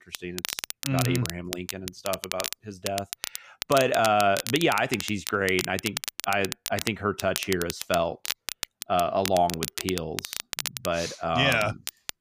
it's about mm-hmm. Abraham Lincoln and stuff about his death. But uh but yeah, I think she's great. And I think I I think her touch here is felt uh along with Peels. But um yeah.